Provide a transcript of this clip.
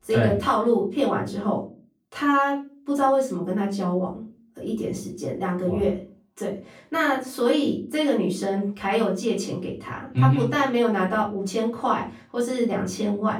这个套路骗完之后，她不知道为什么跟他交往了一点时间，两个月。对。那所以这个女生还有借钱给他，他不但没有拿到五千块或是两千万、